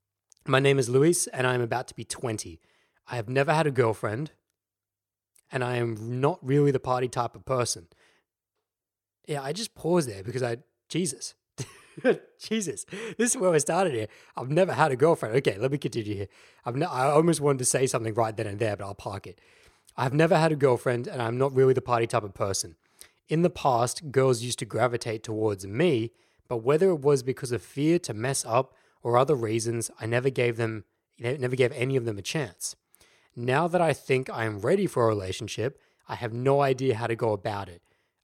My name is Luis, and I am about to be 20. I have never had a girlfriend, and I am not really the party type of person yeah i just paused there because i jesus jesus this is where i started here i've never had a girlfriend okay let me continue here i've no, I almost wanted to say something right then and there but i'll park it i've never had a girlfriend and i'm not really the party type of person in the past girls used to gravitate towards me but whether it was because of fear to mess up or other reasons i never gave them never gave any of them a chance now that i think i am ready for a relationship i have no idea how to go about it